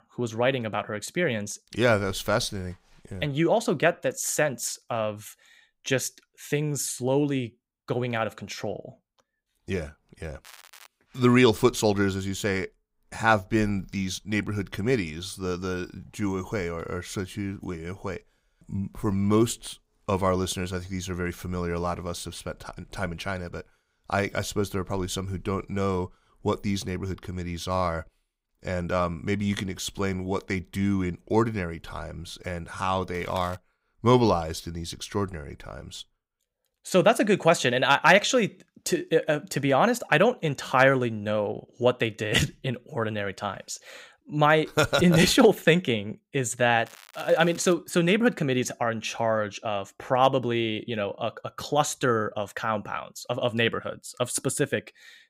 who was writing about her experience yeah, that was fascinating yeah. and you also get that sense of just things slowly going out of control yeah, yeah The real foot soldiers, as you say, have been these neighborhood committees the the juhui or. For most of our listeners, I think these are very familiar. A lot of us have spent time in China, but I, I suppose there are probably some who don't know what these neighborhood committees are, and um, maybe you can explain what they do in ordinary times and how they are mobilized in these extraordinary times. So that's a good question, and I, I actually, to uh, to be honest, I don't entirely know what they did in ordinary times. My initial thinking is that. I mean, so so neighborhood committees are in charge of probably you know a, a cluster of compounds of, of neighborhoods of specific